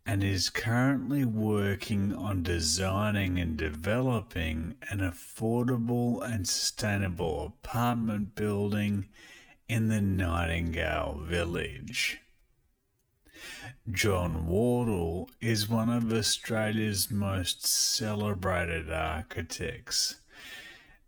and is currently working on designing and developing an affordable and sustainable apartment building in the Nightingale Village. John Wardle is one of Australia's most celebrated architects.